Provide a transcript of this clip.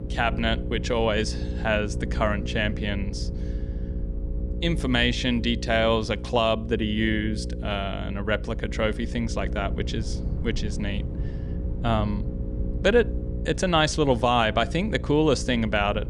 cabinet which always has the current champions' information, details, a club that he used, uh, and a replica trophy, things like that, which is which is neat. Um, but it it's a nice little vibe. I think the coolest thing about it.